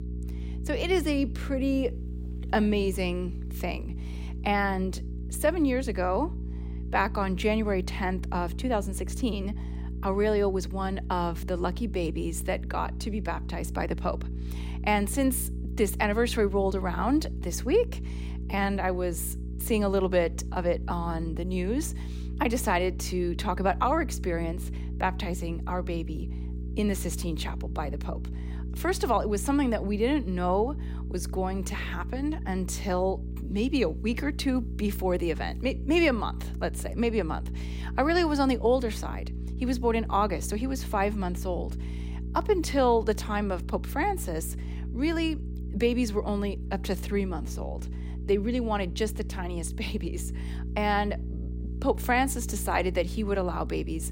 So it is a pretty amazing thing. And seven years ago, Back on January 10th of 2016, Aurelio was one of the lucky babies that got to be baptized by the Pope. And since this anniversary rolled around this week and I was seeing a little bit of it on the news, I decided to talk about our experience baptizing our baby in the Sistine Chapel by the Pope. First of all, it was something that we didn't know was going to happen until maybe a week or two before the event. Maybe a month, let's say, maybe a month. I really was on the older side. He was born in August, so he was 5 months old. Up until the time of Pope Francis, really babies were only up to 3 months old. They really wanted just the tiniest babies. And Pope Francis decided that he would allow babies